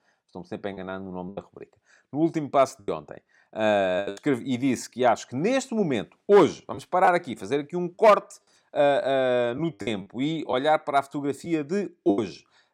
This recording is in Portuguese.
estou-me sempre enganando no nome da rubrica, no último passo de ontem, escrevi e disse que acho que neste momento, hoje, vamos parar aqui, fazer aqui um corte Uh, uh, no tempo e olhar para a fotografia de hoje,